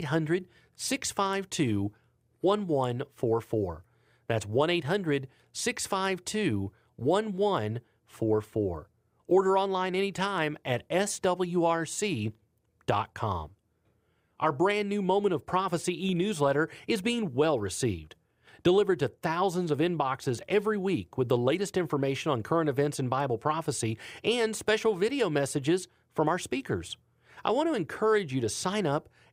That's 1 800 652 1144. Order online anytime at swrc.com. Our brand new Moment of Prophecy e-newsletter is being well received. Delivered to thousands of inboxes every week with the latest information on current events in Bible prophecy and special video messages from our speakers. I want to encourage you to sign up